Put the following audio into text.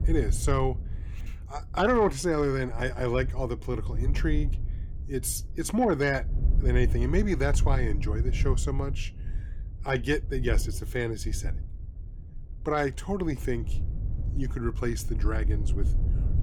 it is so I, I don't know what to say other than I, I like all the political intrigue. it's it's more that than anything and maybe that's why I enjoy this show so much. I get that yes, it's a fantasy setting. but I totally think you could replace the dragons with